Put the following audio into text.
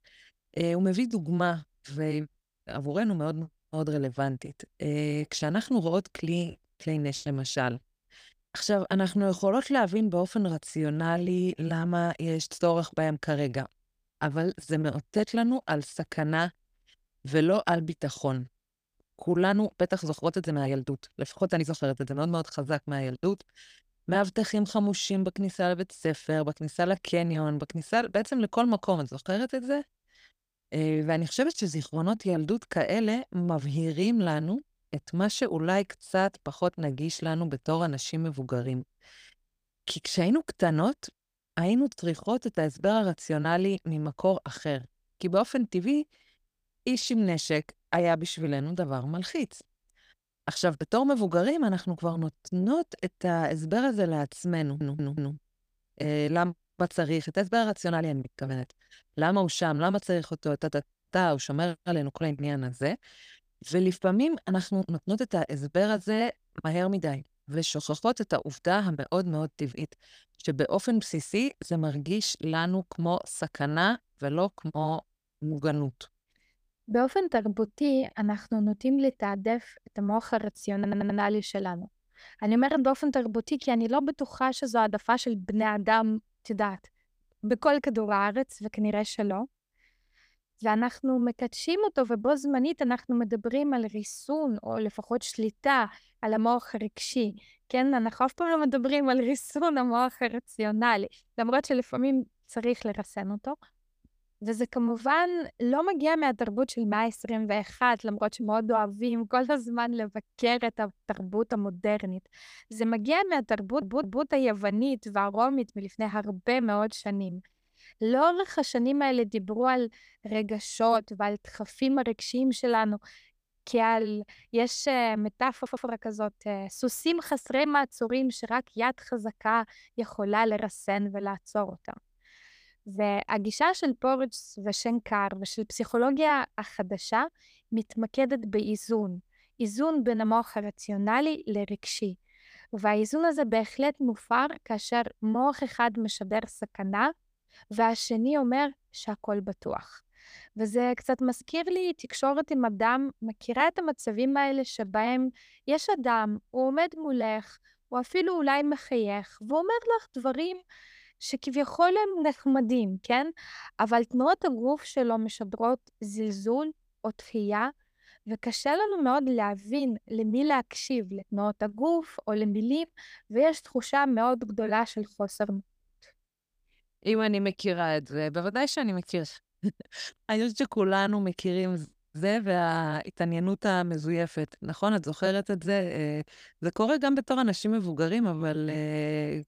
הוא מביא דוגמה, ועבורנו מאוד... מאוד רלוונטית. Uh, כשאנחנו רואות כלי, כלי נש, למשל, עכשיו, אנחנו יכולות להבין באופן רציונלי למה יש צורך בהם כרגע, אבל זה מאותת לנו על סכנה ולא על ביטחון. כולנו בטח זוכרות את זה מהילדות, לפחות אני זוכרת את זה מאוד מאוד חזק מהילדות, מאבטחים חמושים בכניסה לבית ספר, בכניסה לקניון, בכניסה בעצם לכל מקום. את זוכרת את זה? ואני חושבת שזיכרונות ילדות כאלה מבהירים לנו את מה שאולי קצת פחות נגיש לנו בתור אנשים מבוגרים. כי כשהיינו קטנות, היינו צריכות את ההסבר הרציונלי ממקור אחר. כי באופן טבעי, איש עם נשק היה בשבילנו דבר מלחיץ. עכשיו, בתור מבוגרים, אנחנו כבר נותנות את ההסבר הזה לעצמנו. למה צריך, את ההסבר הרציונלי, אני מתכוונת. למה הוא שם? למה צריך אותו? הוא שומר עלינו כל העניין הזה, ולפעמים אנחנו נותנות את ההסבר הזה מהר מדי, ושוכחות את העובדה המאוד מאוד טבעית, שבאופן בסיסי זה מרגיש לנו כמו סכנה ולא כמו מוגנות. באופן תרבותי, אנחנו נוטים לתעדף את המוח הרציונלי שלנו. אני אומרת באופן תרבותי כי אני לא בטוחה שזו העדפה של בני אדם, את יודעת, בכל כדור הארץ, וכנראה שלא. ואנחנו מקדשים אותו, ובו זמנית אנחנו מדברים על ריסון, או לפחות שליטה על המוח הרגשי. כן, אנחנו אף פעם לא מדברים על ריסון המוח הרציונלי, למרות שלפעמים צריך לרסן אותו. וזה כמובן לא מגיע מהתרבות של מאה ה-21, למרות שמאוד אוהבים כל הזמן לבקר את התרבות המודרנית. זה מגיע מהתרבות היוונית והרומית מלפני הרבה מאוד שנים. לאורך השנים האלה דיברו על רגשות ועל דחפים הרגשיים שלנו, כי על... יש uh, מטאפורה כזאת, uh, סוסים חסרי מעצורים שרק יד חזקה יכולה לרסן ולעצור אותה. והגישה של פורג'ס ושנקר ושל פסיכולוגיה החדשה מתמקדת באיזון, איזון בין המוח הרציונלי לרגשי. והאיזון הזה בהחלט מופר כאשר מוח אחד משדר סכנה, והשני אומר שהכול בטוח. וזה קצת מזכיר לי תקשורת עם אדם מכירה את המצבים האלה שבהם יש אדם, הוא עומד מולך, הוא אפילו אולי מחייך, והוא אומר לך דברים שכביכול הם נחמדים, כן? אבל תנועות הגוף שלו משדרות זלזול או תחייה, וקשה לנו מאוד להבין למי להקשיב לתנועות הגוף או למילים, ויש תחושה מאוד גדולה של חוסר. אם אני מכירה את זה, בוודאי שאני מכיר. אני חושבת שכולנו מכירים זה וההתעניינות המזויפת. נכון, את זוכרת את זה? זה קורה גם בתור אנשים מבוגרים, אבל